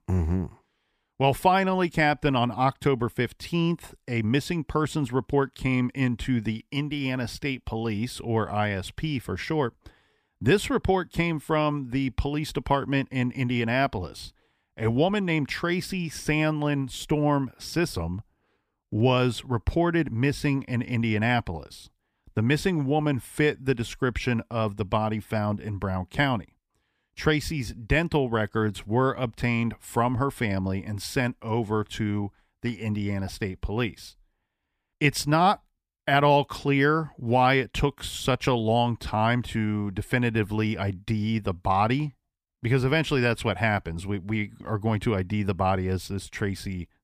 mm mm-hmm. Mhm. Well, finally, Captain, on October 15th, a missing persons report came into the Indiana State Police, or ISP for short. This report came from the police department in Indianapolis. A woman named Tracy Sandlin Storm Sissom was reported missing in Indianapolis. The missing woman fit the description of the body found in Brown County. Tracy's dental records were obtained from her family and sent over to the Indiana State Police. It's not at all clear why it took such a long time to definitively ID the body because eventually that's what happens. we We are going to ID the body as this Tracy